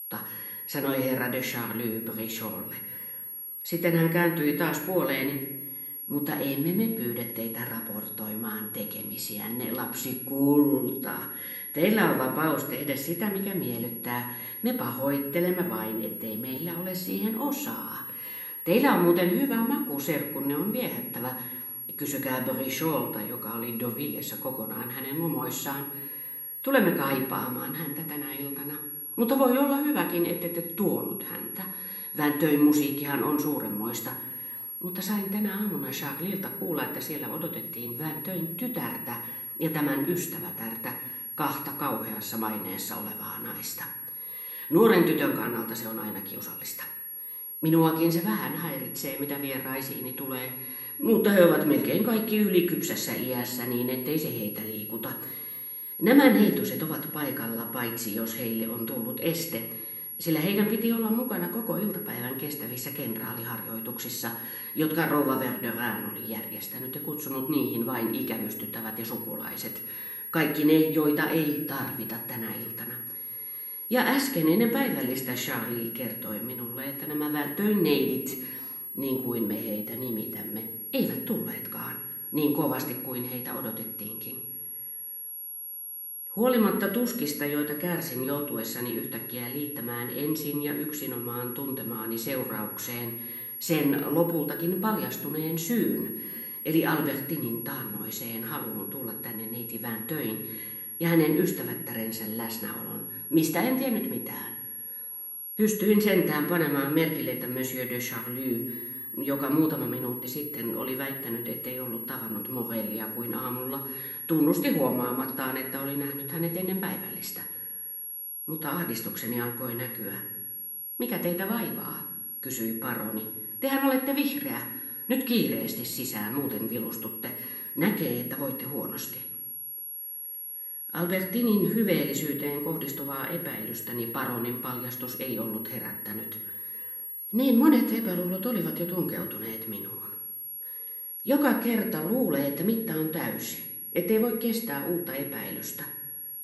sanoi herra de Charlie Bricholle. Sitten hän kääntyi taas puoleeni, mutta emme me pyydä teitä raportoimaan tekemisiänne, lapsi kulta. Teillä on vapaus tehdä sitä, mikä miellyttää. Me pahoittelemme vain, ettei meillä ole siihen osaa. Teillä on muuten hyvä maku, serkkunne on viehättävä kysykää Bricholta, joka oli Dovillessa kokonaan hänen lumoissaan. Tulemme kaipaamaan häntä tänä iltana. Mutta voi olla hyväkin, että te tuonut häntä. Vän töin musiikkihan on suuremmoista. Mutta sain tänä aamuna Charlilta kuulla, että siellä odotettiin Väntöin tytärtä ja tämän ystävätärtä kahta kauheassa maineessa olevaa naista. Nuoren tytön kannalta se on aina kiusallista. Minuakin se vähän häiritsee, mitä vieraisiini tulee, mutta he ovat melkein kaikki ylikypsässä iässä niin, ettei se heitä liikuta. Nämä neitoset ovat paikalla, paitsi jos heille on tullut este, sillä heidän piti olla mukana koko iltapäivän kestävissä kenraaliharjoituksissa, jotka Rouva Verderään oli järjestänyt ja kutsunut niihin vain ikävystyttävät ja sukulaiset, kaikki ne, joita ei tarvita tänä iltana. Ja äsken ennen päivällistä Charlie kertoi minulle, että nämä vääntöin neidit, niin kuin me heitä nimitämme, eivät tulleetkaan niin kovasti kuin heitä odotettiinkin. Huolimatta tuskista, joita kärsin joutuessani yhtäkkiä liittämään ensin ja yksinomaan tuntemaani seuraukseen, sen lopultakin paljastuneen syyn, eli Albertinin taannoiseen haluun tulla tänne neitivään töin, ja hänen ystävättärensä läsnäolon, mistä en tiennyt mitään. Pystyin sentään panemaan merkille, että Monsieur de Charlie, joka muutama minuutti sitten oli väittänyt, ettei ollut tavannut Morellia kuin aamulla, tunnusti huomaamattaan, että oli nähnyt hänet ennen päivällistä. Mutta ahdistukseni alkoi näkyä. Mikä teitä vaivaa? kysyi paroni. Tehän olette vihreä. Nyt kiireesti sisään muuten vilustutte. Näkee, että voitte huonosti. Albertinin hyveellisyyteen kohdistuvaa epäilystäni paronin paljastus ei ollut herättänyt. Niin monet epäluulot olivat jo tunkeutuneet minuun. Joka kerta luulee, että mitta on täysi, ettei voi kestää uutta epäilystä.